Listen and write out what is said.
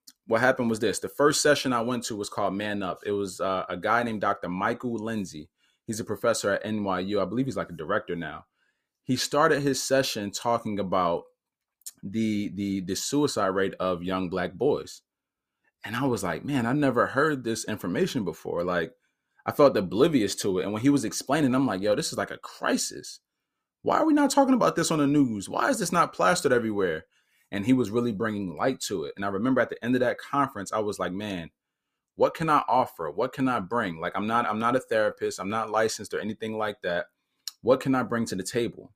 what happened was this the first session I went to was called Man Up. It was uh, a guy named Dr. Michael Lindsay. He's a professor at NYU. I believe he's like a director now. He started his session talking about the the, the suicide rate of young black boys and i was like man i never heard this information before like i felt oblivious to it and when he was explaining i'm like yo this is like a crisis why are we not talking about this on the news why is this not plastered everywhere and he was really bringing light to it and i remember at the end of that conference i was like man what can i offer what can i bring like i'm not i'm not a therapist i'm not licensed or anything like that what can i bring to the table